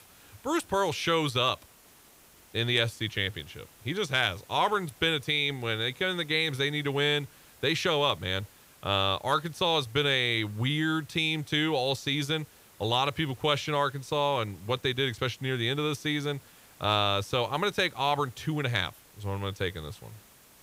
Bruce Pearl shows up. In the SC Championship. He just has. Auburn's been a team when they come in the games they need to win, they show up, man. Uh, Arkansas has been a weird team, too, all season. A lot of people question Arkansas and what they did, especially near the end of the season. Uh, so I'm going to take Auburn two and a half. is what I'm going to take in this one.